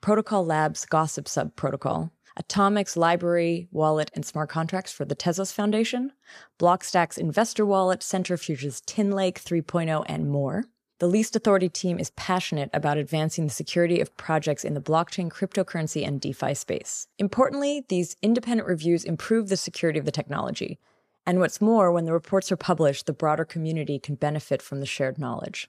Protocol Labs Gossip Sub protocol, Atomic's library wallet and smart contracts for the Tezos Foundation, Blockstack's investor wallet, Centrifuge's Tinlake 3.0, and more. The Least Authority team is passionate about advancing the security of projects in the blockchain, cryptocurrency, and DeFi space. Importantly, these independent reviews improve the security of the technology. And what's more, when the reports are published, the broader community can benefit from the shared knowledge.